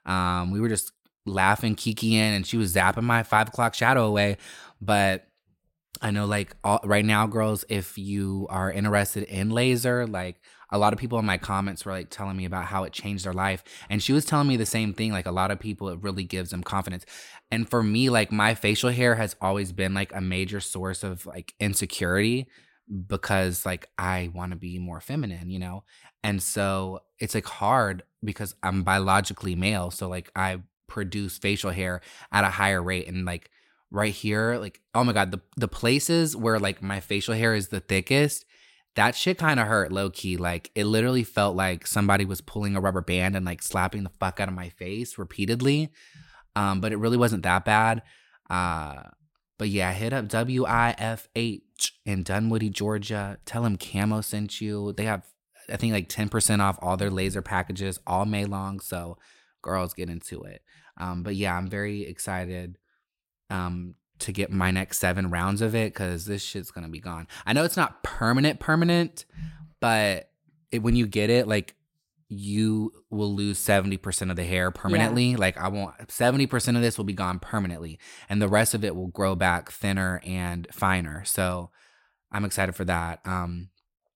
Um, we were just laughing, Kiki, in and she was zapping my five o'clock shadow away. But I know, like, all, right now, girls, if you are interested in laser, like. A lot of people in my comments were like telling me about how it changed their life. And she was telling me the same thing. Like, a lot of people, it really gives them confidence. And for me, like, my facial hair has always been like a major source of like insecurity because like I wanna be more feminine, you know? And so it's like hard because I'm biologically male. So like I produce facial hair at a higher rate. And like right here, like, oh my God, the, the places where like my facial hair is the thickest. That shit kind of hurt low key. Like it literally felt like somebody was pulling a rubber band and like slapping the fuck out of my face repeatedly. Um, but it really wasn't that bad. Uh, but yeah, hit up WIFH in Dunwoody, Georgia. Tell them Camo sent you. They have, I think, like 10% off all their laser packages all May long. So girls get into it. Um, but yeah, I'm very excited. Um, to get my next seven rounds of it, because this shit's gonna be gone, I know it's not permanent permanent, but it, when you get it, like you will lose seventy percent of the hair permanently, yeah. like I won't seventy percent of this will be gone permanently, and the rest of it will grow back thinner and finer. so I'm excited for that. Um